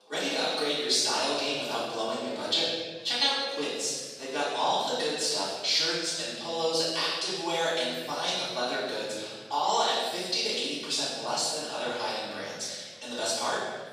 ready to upgrade your style game without blowing your budget check out quince they've got all the good stuff shirts and polos activewear and fine leather goods all at 50 to 80% less than other high-end brands and the best part